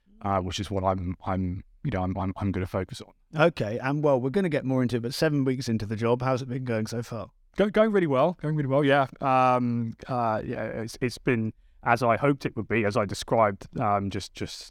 uh which is what I'm I'm you know I'm I'm, I'm going to focus on okay and well we're going to get more into it but seven weeks into the job how's it been going so far Go, going really well going really well yeah um uh, yeah it's, it's been as I hoped it would be as I described um, just,